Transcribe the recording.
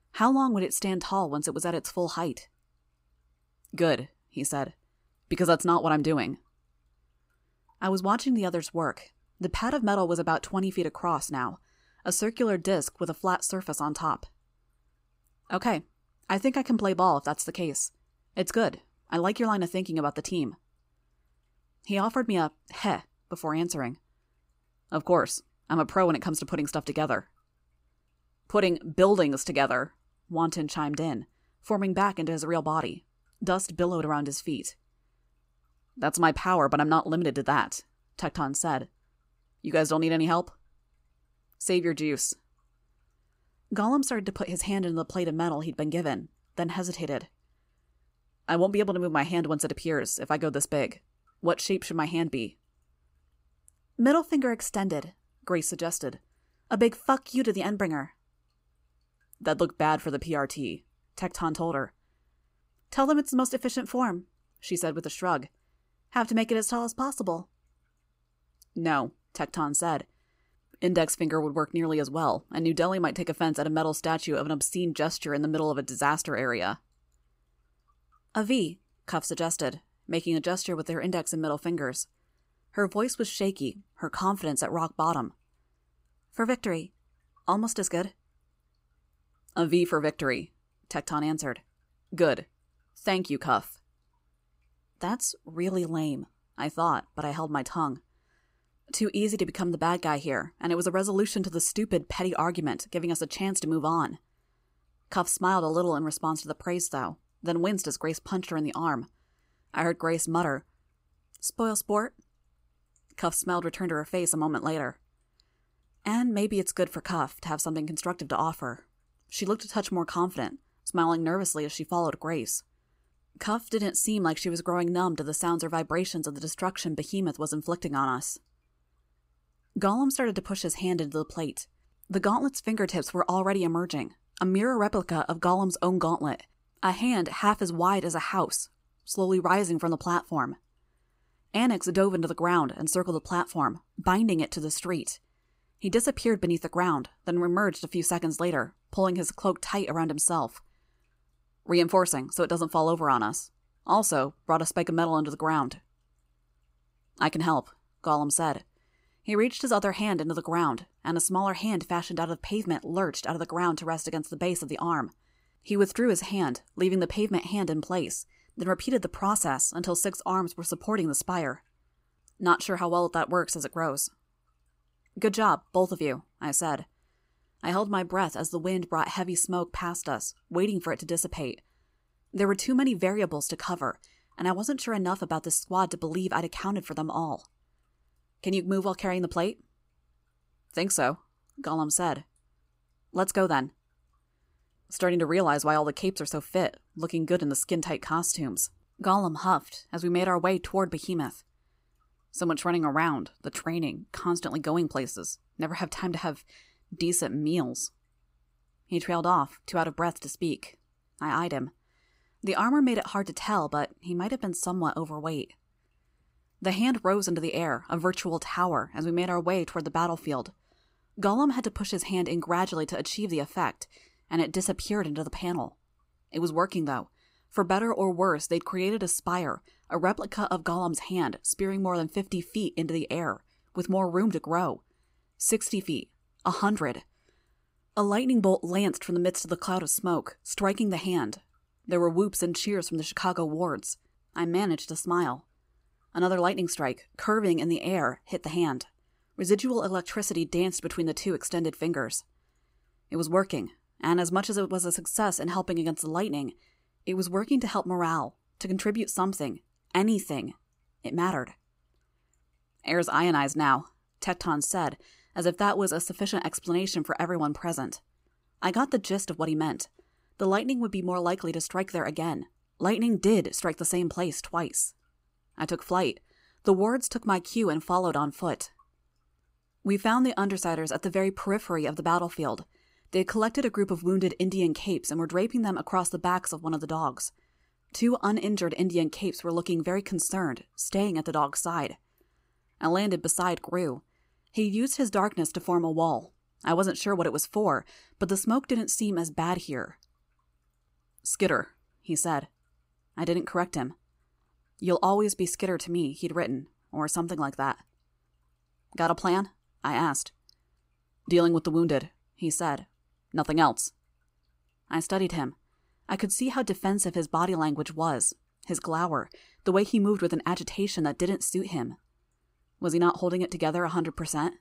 How long would it stand tall once it was at its full height? Good, he said. Because that's not what I'm doing. I was watching the others work. The pad of metal was about 20 feet across now, a circular disc with a flat surface on top. Okay. I think I can play ball if that's the case. It's good. I like your line of thinking about the team. He offered me a heh before answering. Of course, I'm a pro when it comes to putting stuff together. Putting buildings together, Wanton chimed in, forming back into his real body. Dust billowed around his feet. That's my power, but I'm not limited to that, Tekton said. You guys don't need any help? Save your juice. Gollum started to put his hand in the plate of metal he'd been given, then hesitated. I won't be able to move my hand once it appears, if I go this big. What shape should my hand be? Middle finger extended, Grace suggested. A big fuck you to the Endbringer. That'd look bad for the PRT, Tecton told her. Tell them it's the most efficient form, she said with a shrug. Have to make it as tall as possible. No, Tecton said. Index finger would work nearly as well, and New Delhi might take offense at a metal statue of an obscene gesture in the middle of a disaster area. A V, Cuff suggested, making a gesture with her index and middle fingers. Her voice was shaky, her confidence at rock bottom. For victory. Almost as good? A V for victory, Tecton answered. Good. Thank you, Cuff. That's really lame, I thought, but I held my tongue. Too easy to become the bad guy here, and it was a resolution to the stupid petty argument giving us a chance to move on. Cuff smiled a little in response to the praise though, then winced as Grace punched her in the arm. I heard Grace mutter spoil sport. Cuff's smiled returned to her face a moment later. And maybe it's good for Cuff to have something constructive to offer. She looked a touch more confident, smiling nervously as she followed Grace. Cuff didn't seem like she was growing numb to the sounds or vibrations of the destruction Behemoth was inflicting on us. Gollum started to push his hand into the plate. The gauntlet's fingertips were already emerging, a mirror replica of Gollum's own gauntlet, a hand half as wide as a house slowly rising from the platform. Annex dove into the ground and circled the platform, binding it to the street. He disappeared beneath the ground, then emerged a few seconds later, pulling his cloak tight around himself, reinforcing so it doesn't fall over on us also brought a spike of metal under the ground. I can help, Gollum said. He reached his other hand into the ground, and a smaller hand fashioned out of pavement lurched out of the ground to rest against the base of the arm. He withdrew his hand, leaving the pavement hand in place, then repeated the process until six arms were supporting the spire. Not sure how well that works as it grows. Good job, both of you, I said. I held my breath as the wind brought heavy smoke past us, waiting for it to dissipate. There were too many variables to cover, and I wasn't sure enough about this squad to believe I'd accounted for them all. Can you move while carrying the plate? Think so, Gollum said. Let's go then. Starting to realize why all the capes are so fit, looking good in the skin tight costumes, Gollum huffed as we made our way toward Behemoth. So much running around, the training, constantly going places, never have time to have decent meals. He trailed off, too out of breath to speak. I eyed him. The armor made it hard to tell, but he might have been somewhat overweight. The hand rose into the air, a virtual tower, as we made our way toward the battlefield. Gollum had to push his hand in gradually to achieve the effect, and it disappeared into the panel. It was working, though. For better or worse, they'd created a spire, a replica of Gollum's hand, spearing more than fifty feet into the air, with more room to grow. Sixty feet. A hundred. A lightning bolt lanced from the midst of the cloud of smoke, striking the hand. There were whoops and cheers from the Chicago wards. I managed to smile. Another lightning strike, curving in the air, hit the hand. Residual electricity danced between the two extended fingers. It was working, and as much as it was a success in helping against the lightning, it was working to help morale, to contribute something, anything. It mattered. Air's ionized now, Tecton said, as if that was a sufficient explanation for everyone present. I got the gist of what he meant. The lightning would be more likely to strike there again. Lightning did strike the same place twice. I took flight. The wards took my cue and followed on foot. We found the undersiders at the very periphery of the battlefield. They had collected a group of wounded Indian capes and were draping them across the backs of one of the dogs. Two uninjured Indian capes were looking very concerned, staying at the dog's side. I landed beside Grew. He used his darkness to form a wall. I wasn't sure what it was for, but the smoke didn't seem as bad here. Skitter, he said. I didn't correct him. You'll always be skitter to me, he'd written, or something like that. Got a plan? I asked. Dealing with the wounded, he said. Nothing else. I studied him. I could see how defensive his body language was, his glower, the way he moved with an agitation that didn't suit him. Was he not holding it together a hundred percent?